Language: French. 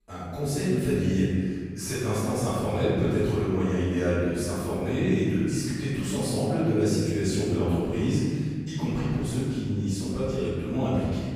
un conseil de famille Cette instance informelle peut être le moyen idéal de s'informer et de discuter tous ensemble de la situation de l'entreprise, y compris pour ceux qui n'y sont pas directement impliqués.